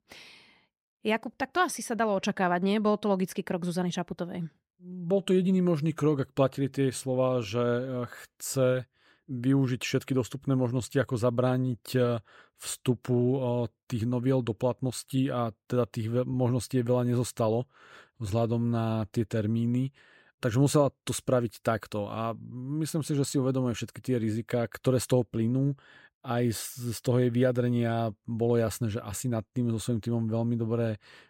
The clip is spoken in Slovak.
Jakub, tak to asi sa dalo očakávať, nie? Bol to logický krok Zuzany Šaputovej? Bol to jediný možný krok, ak platili tie slova, že chce využiť všetky dostupné možnosti, ako zabrániť vstupu tých noviel do platnosti a teda tých možností je veľa nezostalo vzhľadom na tie termíny. Takže musela to spraviť takto a myslím si, že si uvedomuje všetky tie rizika, ktoré z toho plynú, aj z toho jej vyjadrenia bolo jasné, že asi nad tým so svojím týmom veľmi dobre